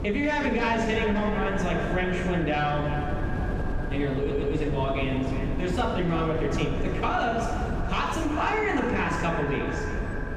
if you're having guys hitting home runs like frank schwindel and you're losing ball games, you're, there's something wrong with your team. but the cubs caught some fire in the past couple weeks.